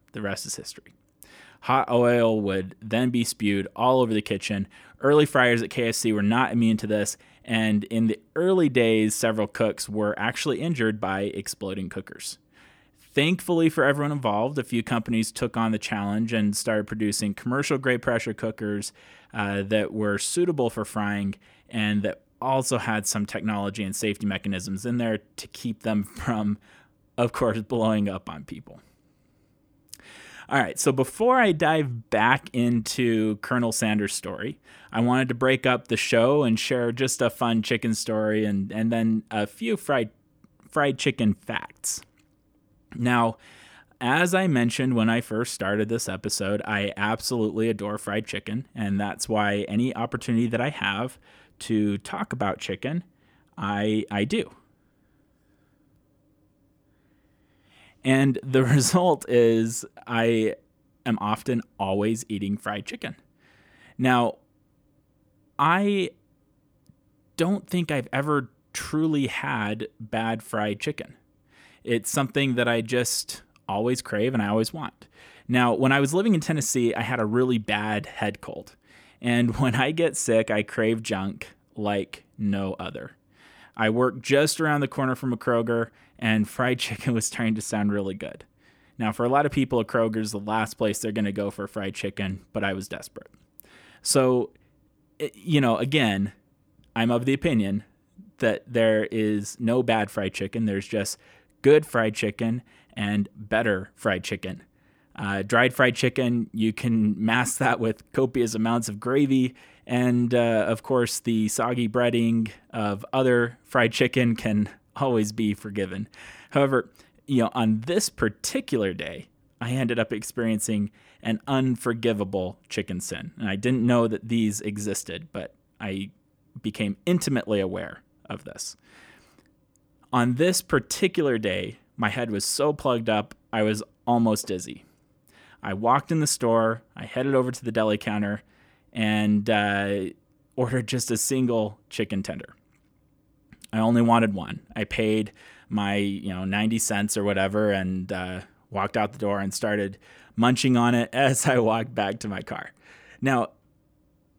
the rest is history. Hot oil would then be spewed all over the kitchen. Early fryers at KFC were not immune to this. And in the early days, several cooks were actually injured by exploding cookers. Thankfully, for everyone involved, a few companies took on the challenge and started producing commercial grade pressure cookers uh, that were suitable for frying and that also had some technology and safety mechanisms in there to keep them from, of course, blowing up on people. All right, so before I dive back into Colonel Sanders' story, I wanted to break up the show and share just a fun chicken story and, and then a few fried, fried chicken facts. Now, as I mentioned when I first started this episode, I absolutely adore fried chicken. And that's why any opportunity that I have to talk about chicken, I, I do. And the result is I am often always eating fried chicken. Now, I don't think I've ever truly had bad fried chicken it's something that i just always crave and i always want. now when i was living in tennessee i had a really bad head cold and when i get sick i crave junk like no other i worked just around the corner from a kroger and fried chicken was starting to sound really good now for a lot of people a kroger is the last place they're going to go for fried chicken but i was desperate so you know again i'm of the opinion that there is no bad fried chicken there's just Good fried chicken and better fried chicken. Uh, dried fried chicken—you can mask that with copious amounts of gravy, and uh, of course, the soggy breading of other fried chicken can always be forgiven. However, you know, on this particular day, I ended up experiencing an unforgivable chicken sin, and I didn't know that these existed, but I became intimately aware of this. On this particular day, my head was so plugged up, I was almost dizzy. I walked in the store, I headed over to the deli counter, and uh, ordered just a single chicken tender. I only wanted one. I paid my, you know, ninety cents or whatever, and uh, walked out the door and started munching on it as I walked back to my car. Now,